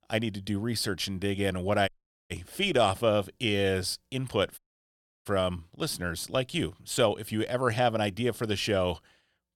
I need to do research and dig in. What I feed off of is input from listeners like you. So if you ever have an idea for the show,